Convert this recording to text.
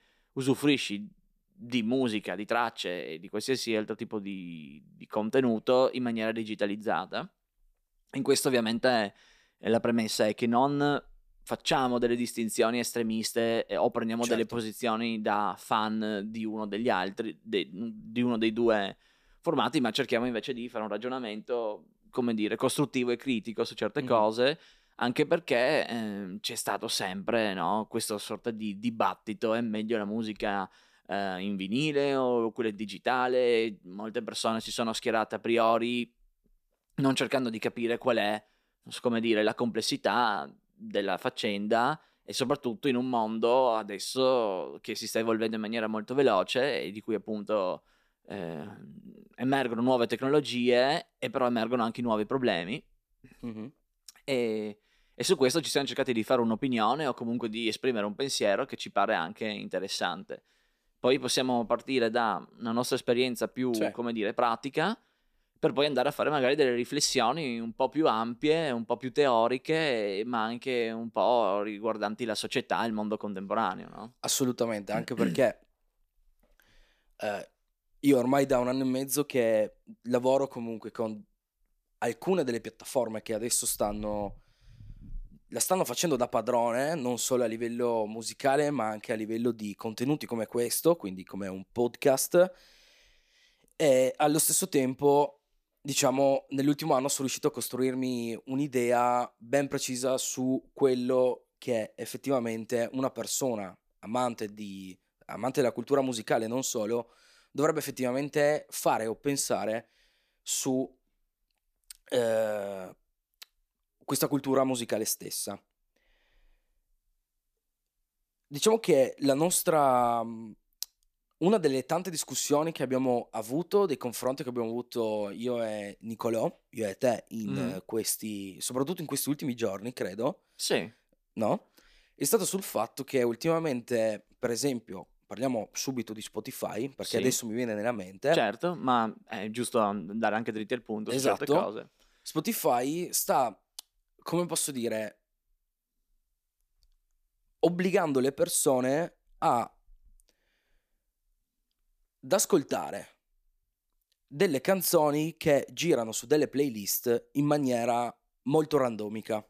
usufruisci di musica, di tracce e di qualsiasi altro tipo di, di contenuto in maniera digitalizzata. In questo, ovviamente, è, è la premessa è che non facciamo delle distinzioni estremiste eh, o prendiamo certo. delle posizioni da fan di uno degli altri de, di uno dei due formati, ma cerchiamo invece di fare un ragionamento, come dire, costruttivo e critico su certe mm-hmm. cose, anche perché eh, c'è stato sempre, no, questo sorta di dibattito. È meglio la musica? In vinile o quello digitale, molte persone si sono schierate a priori non cercando di capire qual è non so come dire, la complessità della faccenda e soprattutto in un mondo adesso che si sta evolvendo in maniera molto veloce e di cui appunto eh, emergono nuove tecnologie, e però emergono anche nuovi problemi. Mm-hmm. E, e su questo ci siamo cercati di fare un'opinione o comunque di esprimere un pensiero che ci pare anche interessante. Poi possiamo partire da una nostra esperienza più cioè. come dire, pratica, per poi andare a fare magari delle riflessioni un po' più ampie, un po' più teoriche, ma anche un po' riguardanti la società e il mondo contemporaneo. No? Assolutamente, anche perché eh, io ormai da un anno e mezzo che lavoro comunque con alcune delle piattaforme che adesso stanno. La stanno facendo da padrone non solo a livello musicale, ma anche a livello di contenuti come questo, quindi come un podcast. E allo stesso tempo, diciamo, nell'ultimo anno sono riuscito a costruirmi un'idea ben precisa su quello che effettivamente una persona amante, di, amante della cultura musicale, non solo dovrebbe effettivamente fare o pensare su. Eh, questa cultura musicale stessa, diciamo che la nostra, una delle tante discussioni che abbiamo avuto, dei confronti che abbiamo avuto io e Nicolò, io e te, in mm. questi soprattutto in questi ultimi giorni, credo, Sì. no, è stato sul fatto che ultimamente, per esempio, parliamo subito di Spotify perché sì. adesso mi viene nella mente, certo, ma è giusto andare anche dritti al punto: esatto. su certe cose. Spotify sta come posso dire, obbligando le persone ad ascoltare delle canzoni che girano su delle playlist in maniera molto randomica,